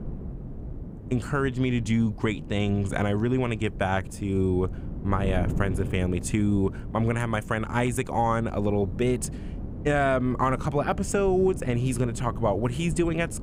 encourage me to do great things and I really want to get back to my uh, friends and family too. I'm going to have my friend Isaac on a little bit um on a couple of episodes and he's going to talk about what he's doing at